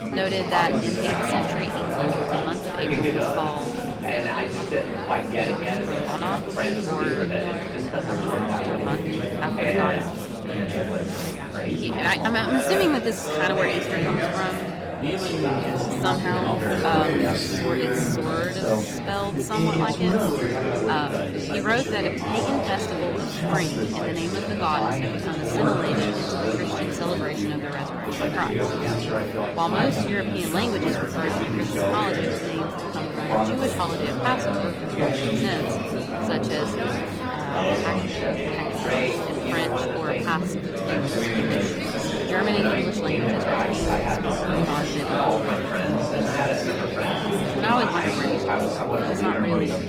Noted that in 8th century England, the month of April was called Eorster Monath or Eorster Month after the goddess Eorster. He, I, I'm, I'm assuming that this is kind of where Easter comes from somehow because um, it's, so, it's sort of spelled somewhat like it. Um, he wrote that a pagan festival of spring in the name of the goddess had become assimilated into the Christian celebration of the resurrection of Christ. While most European languages refer to the Christian holiday with names that come from the Jewish holiday of Passover, which would make sense, such as uh, Paques in French or Pask in Swedish, German and English languages retain this order, non-biblical word Easter. And I always wondered where Easter came from because it's not really